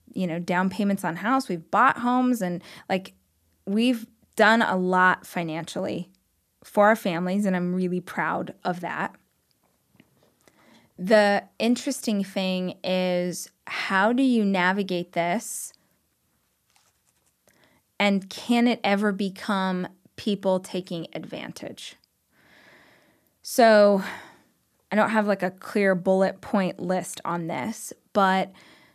you know, down payments on house. We've bought homes. And like, we've done a lot financially for our families. And I'm really proud of that. The interesting thing is how do you navigate this? and can it ever become people taking advantage so i don't have like a clear bullet point list on this but